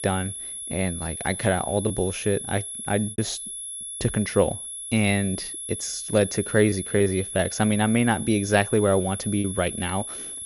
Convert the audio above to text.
done, and like I cut out all the bullshit. I I just took control, and it's led to crazy, crazy effects. I mean, I may not be exactly where I want to be right now,